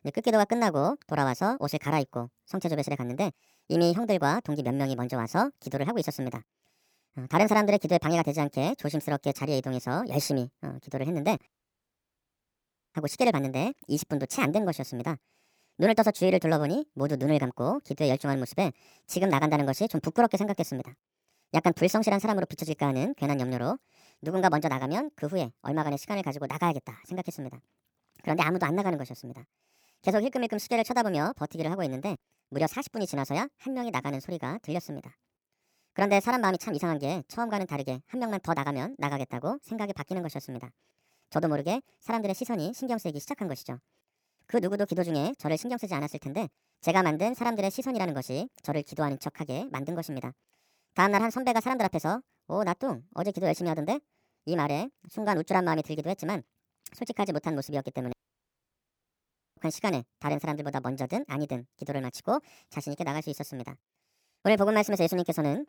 끝기도가 끝나고 돌아와서 옷을 갈아입고 성체조배실에 갔는데 이미 형들과 동기 몇 명이 먼저 와서 기도를 하고 있었습니다. 다른 사람들의 기도에 방해가 되지 않게 조심스럽게 자리에 이동해서 열심히 어, 기도를 했는데 하고 시계를 봤는데 20분도 채안된 것이었습니다. 눈을 떠서 주위를 둘러보니 모두 눈을 감고 기도에 열중하는 모습에 지금 나간다는 것이 좀 부끄럽게 생각됐습니다. 약간 불성실한 사람으로 비춰질까 하는 괜한 염려로 누군가 먼저 나가면 그 후에 얼마간의 시간을 가지고 나가야겠다 생각했습니다. 그런데 아무도 안 나가는 것이었습니다. 계속 힐끔힐끔 시계를 쳐다보며 버티기를 하고 있는데 무려 40분이 지나서야 한 명이 나가는 소리가 들렸습니다. 그런데 사람 마음이 참 이상한 게 처음과는 다르게 한 명만 더 나가면 나가겠다고 생각이 바뀌는 것이었습니다. 저도 모르게 사람들의 시선이 신경 쓰이기 시작한 것이죠. 그 누구도 기도 중에 저를 신경 쓰지 않았을 텐데. 제가 만든 사람들의 시선이라는 것이 저를 기도하는 척하게 만든 것입니다. 다음날 한 선배가 사람들 앞에서 오 나뚱 어제 기도 열심히 하던데? 이 말에 순간 우쭐한 마음이 들기도 했지만 솔직하지 못한 모습이었기 때문에 만족한 시간에 다른 사람들보다 먼저든 아니든 기도를 마치고 자신있게 나갈 수 있었습니다. 오늘 복음 말씀에서 예수님께서는